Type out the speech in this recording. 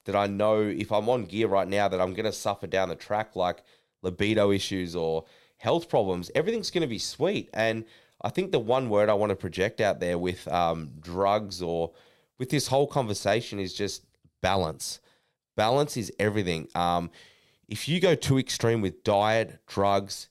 that I know if I'm on gear right now that I'm going to suffer down the track, like libido issues or health problems. Everything's going to be sweet. And I think the one word I want to project out there with um, drugs or with this whole conversation is just balance. Balance is everything. Um, if you go too extreme with diet, drugs,